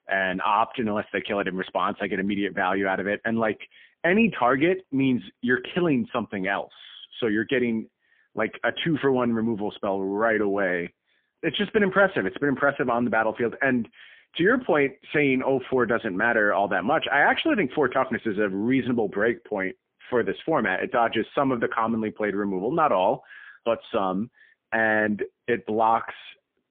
and opt and unless they kill it in response i get immediate value out of it and like any target means you're killing something else so you're getting like a two for one removal spell right away it's just been impressive it's been impressive on the battlefield and to your point saying oh, 04 doesn't matter all that much i actually think 04 toughness is a reasonable break point. For this format, it dodges some of the commonly played removal, not all, but some. And it blocks